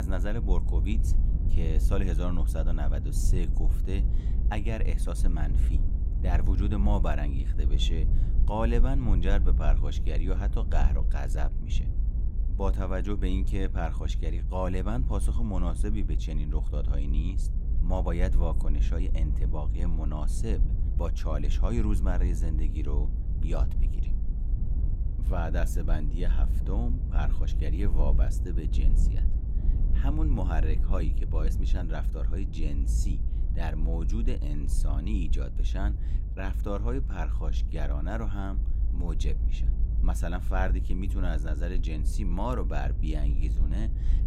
از نظر بورکوویتز که سال 1993 گفته اگر احساس منفی در وجود ما برانگیخته بشه غالبا منجر به پرخوشگری و حتی قهر و غضب میشه. با توجه به اینکه پرخاشگری غالبا پاسخ مناسبی به چنین رخدادهایی نیست ما باید واکنش های انتباقی مناسب با چالش های روزمره زندگی رو یاد بگیریم و بندی هفتم پرخاشگری وابسته به جنسیت همون محرک هایی که باعث میشن رفتارهای جنسی در موجود انسانی ایجاد بشن رفتارهای پرخاشگرانه رو هم موجب میشن مثلا فردی که میتونه از نظر جنسی ما رو بر بیانگیزونه